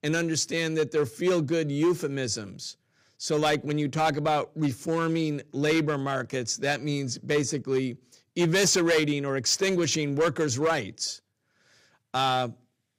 and understand that they're feel good euphemisms. So, like when you talk about reforming labor markets, that means basically eviscerating or extinguishing workers' rights, uh,